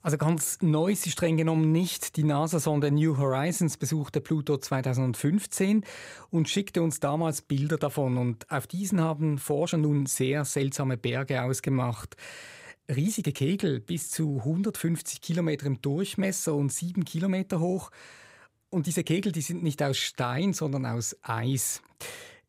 Also ganz neu ist streng genommen nicht. Die NASA-Sonde New Horizons besuchte Pluto 2015 und schickte uns damals Bilder davon. Und auf diesen haben Forscher nun sehr seltsame Berge ausgemacht. Riesige Kegel, bis zu 150 Kilometer im Durchmesser und 7 Kilometer hoch. Und diese Kegel, die sind nicht aus Stein, sondern aus Eis.